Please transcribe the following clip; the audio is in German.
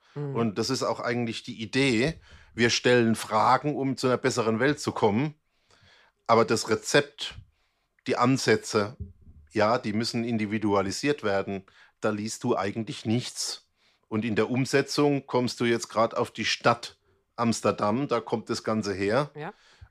Und das ist auch eigentlich die Idee: wir stellen Fragen, um zu einer besseren Welt zu kommen. Aber das Rezept, die Ansätze, ja, die müssen individualisiert werden. Da liest du eigentlich nichts. Und in der Umsetzung kommst du jetzt gerade auf die Stadt Amsterdam, da kommt das Ganze her.